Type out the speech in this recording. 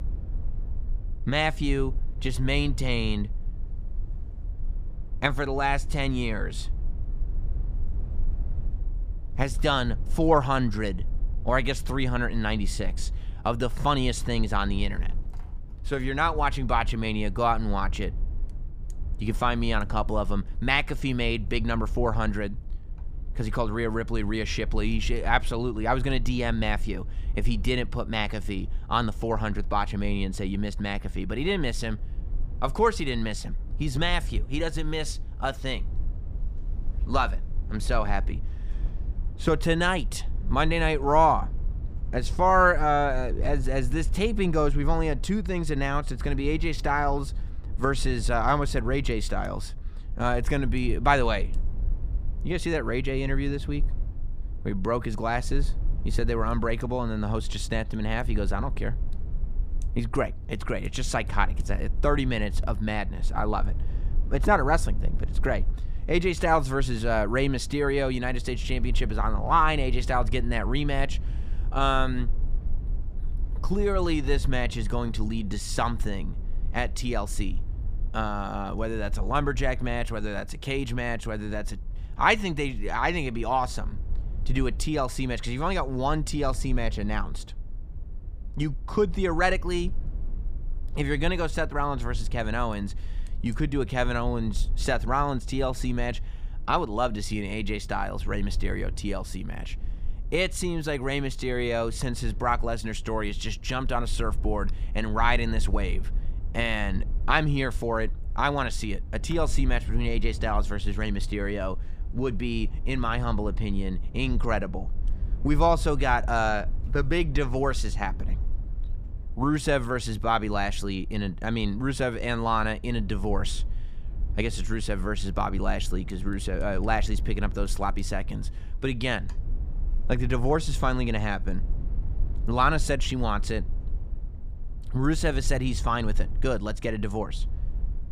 Matthew just maintained, and for the last ten years, has done 400, or I guess 396, of the funniest things on the internet. So if you're not watching Botchamania, go out and watch it. You can find me on a couple of them. McAfee made big number 400. Because he called Rhea Ripley Rhea Shipley, sh- absolutely. I was going to DM Matthew if he didn't put McAfee on the four hundredth Botchamania and say you missed McAfee, but he didn't miss him. Of course he didn't miss him. He's Matthew. He doesn't miss a thing. Love it. I'm so happy. So tonight, Monday night RAW. As far uh, as as this taping goes, we've only had two things announced. It's going to be AJ Styles versus uh, I almost said Ray J Styles. Uh, it's going to be. By the way. You guys see that Ray J interview this week where he broke his glasses? He said they were unbreakable, and then the host just snapped him in half. He goes, I don't care. He's great. It's great. It's just psychotic. It's a, 30 minutes of madness. I love it. It's not a wrestling thing, but it's great. AJ Styles versus uh, Ray Mysterio. United States Championship is on the line. AJ Styles getting that rematch. Um, clearly, this match is going to lead to something at TLC, uh, whether that's a lumberjack match, whether that's a cage match, whether that's a I think they I think it'd be awesome to do a TLC match because you've only got one TLC match announced. you could theoretically if you're gonna go Seth Rollins versus Kevin Owens, you could do a Kevin Owens Seth Rollins TLC match. I would love to see an AJ Styles Ray Mysterio TLC match. It seems like Ray Mysterio since his Brock Lesnar story has just jumped on a surfboard and ride in this wave and I'm here for it. I want to see it a TLC match between AJ Styles versus Ray Mysterio would be in my humble opinion incredible we've also got uh the big divorce is happening rusev versus bobby lashley in a i mean rusev and lana in a divorce i guess it's rusev versus bobby lashley because rusev uh, lashley's picking up those sloppy seconds but again like the divorce is finally gonna happen lana said she wants it rusev has said he's fine with it good let's get a divorce